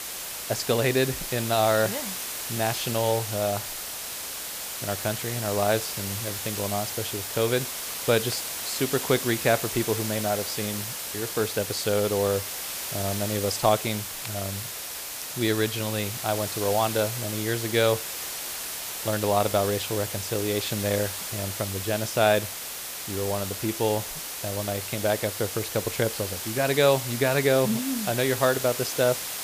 escalated in our yes. national uh, in our country, and our lives, and everything going on, especially with COVID, but just super quick recap for people who may not have seen your first episode or uh, any of us talking. Um, we originally, I went to Rwanda many years ago, learned a lot about racial reconciliation there, and from the genocide. You were one of the people that when I came back after our first couple trips, I was like, "You gotta go, you gotta go." Mm-hmm. I know you're hard about this stuff